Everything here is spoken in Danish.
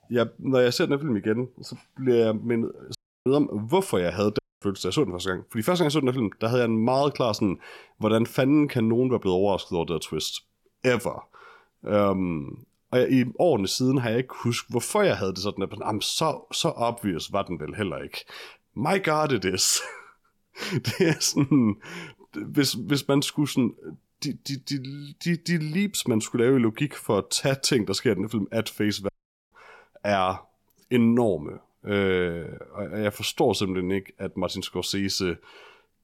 jeg, når jeg ser den her film igen, så bliver, jeg mindet, så mindet om, hvorfor jeg havde den følelse, da jeg så den første gang. Fordi første gang jeg så den her film, der havde jeg en meget klar sådan... Hvordan fanden kan nogen være blevet overrasket over det der twist? Ever. Um, og jeg, i årene siden har jeg ikke husket, hvorfor jeg havde det sådan. At, så, så obvious var den vel heller ikke. My god, it is. det er sådan... D- hvis, hvis man skulle sådan... De, de, de, de, de lips, man skulle lave i logik for at tage ting, der sker i den film at face value, er enorme. Øh, og jeg forstår simpelthen ikke, at Martin Scorsese